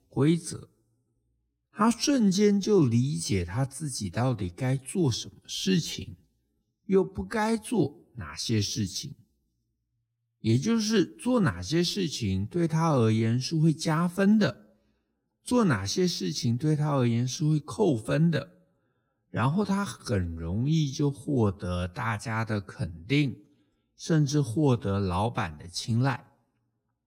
规则，他瞬间就理解他自己到底该做什么事情。又不该做哪些事情，也就是做哪些事情对他而言是会加分的，做哪些事情对他而言是会扣分的。然后他很容易就获得大家的肯定，甚至获得老板的青睐